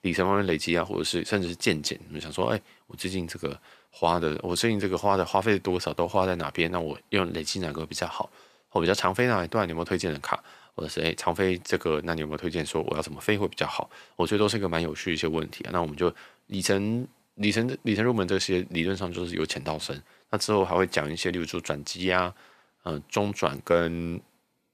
里程方面累积啊，或者是甚至是见解，你想说，哎、欸，我最近这个花的，我最近这个花的花费多少，都花在哪边？那我用累积哪个比较好？我比较常飞哪一段？你有没有推荐的卡？或者是哎，长、欸、飞这个，那你有没有推荐说我要怎么飞会比较好？我觉得都是一个蛮有趣的一些问题啊。那我们就里程、里程、里程入门这些，理论上就是由浅到深。那之后还会讲一些，例如说转机啊，嗯、呃，中转跟